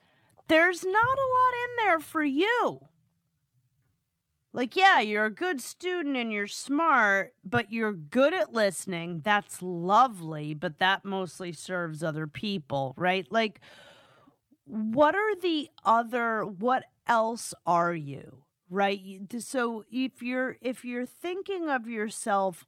there's not a lot in there for you like yeah, you're a good student and you're smart, but you're good at listening. That's lovely, but that mostly serves other people, right? Like what are the other what else are you? Right? So if you're if you're thinking of yourself